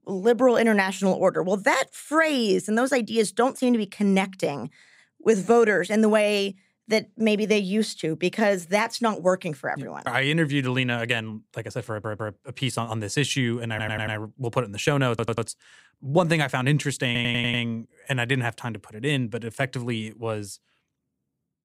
Liberal international order. Well, that phrase and those ideas don't seem to be connecting with voters in the way that maybe they used to, because that's not working for everyone. I interviewed Alina again, like I said, for a piece on this issue, and I will put it in the show notes one thing i found interesting and i didn't have time to put it in but effectively it was